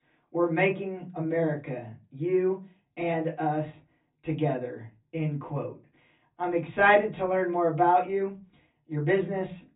We're making America you and us together in quote. I'm excited to learn more about you, your business,